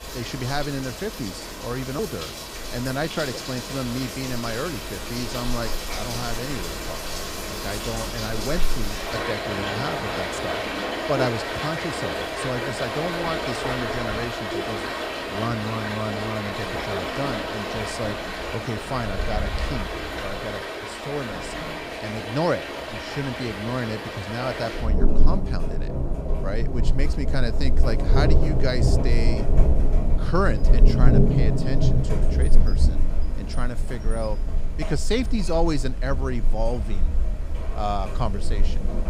they should be having in their 50s or even older. And then I try to explain to them, me being in my early 50s, I'm like, I don't have any of those problems like i don't and i went through a decade and a half of that stuff but i was conscious of it so i just i don't want this younger generation to just run run run run and get the job done and just like okay fine i've got a kink or i've got a, a soreness and ignore it you shouldn't be ignoring it because now at that point you're compounding it right which makes me kind of think like how do you guys stay current and trying to pay attention to the tradesperson and trying to figure out because safety is always an ever-evolving uh, conversation.